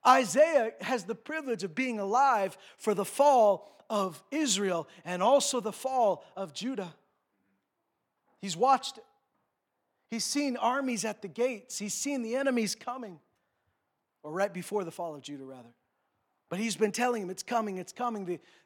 Isaiah has the privilege of being alive for the fall of Israel and also the fall of Judah. He's watched it, he's seen armies at the gates, he's seen the enemies coming, or right before the fall of Judah, rather. But he's been telling him it's coming, it's coming.